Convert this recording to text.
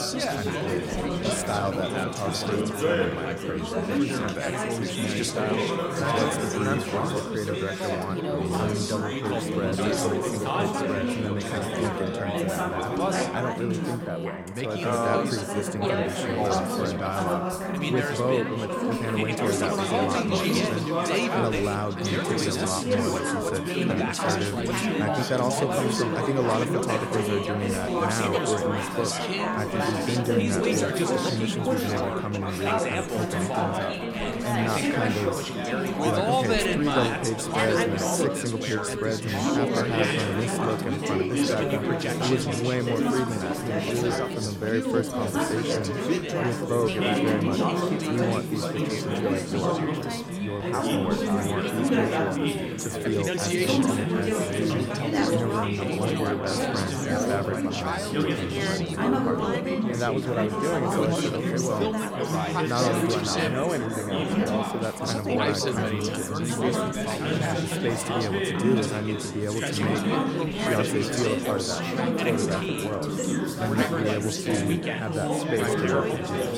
kind of with a style that photographers before me might approach it which is kind of an executionary style of what's the brief what does the creative director want how many double page spreads or how many single page spreads and then they kind of think in terms of that math i don't really think that way and so i think that pre-existing condition allowed for a dialogue with vogue and with with anna wintour that was a lot more open and allowed me to be a lot more like you said kind of assertive and i think that also comes from i think a lot of photographers are doing that now who are in this book i think we've been doing that where the commissions we've been able to come in and really kind of open things up and not kind of be like okay it's three double page spreads and then it's six single page spreads and we have to have her in this look in front of this background it was way more free than that and it was really that from the very first conversation with vogue it was very much we want these pictures to feel like your pictures your personal work and we want these pictures to feel as intimate as you in a room with one of your best friends and a fabric behind that you would hang behind them in your apartment, and that was what I was doing. And so I said, "Okay, well, not only do I not know anything else, but also that's kind of what I kind of need to insist and have the space to be able to do is I need to be able to make Beyonce feel a part of that photographic world, and I need to be able to have that space to work and do